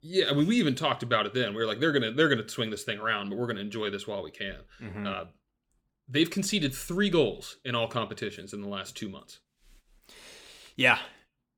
Yeah, I mean we even talked about it then. We were like, "They're gonna, they're gonna swing this thing around, but we're gonna enjoy this while we can." Mm-hmm. Uh, they've conceded three goals in all competitions in the last two months. Yeah,